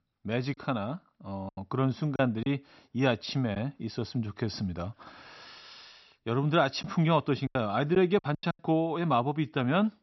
매직 하나 어, 그런 순간들이 이 아침에 있었으면 좋겠습니다. 여러분들 아침 풍경 어떠신가요? 아이들에게 반창고의 마법이 있다면